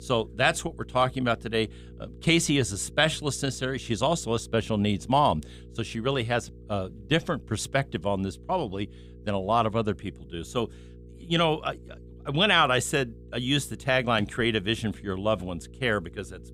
So that's what we're talking about today. Uh, Casey is a specialist in this area. She's also a special needs mom, so she really has a different perspective on this probably than a lot of other people do. So. You know, I, I went out, I said, I used the tagline, create a vision for your loved one's care, because that's